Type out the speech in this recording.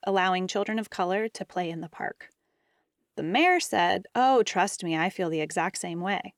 allowing children of color to play in the park. The mayor said, Oh, trust me, I feel the exact same way.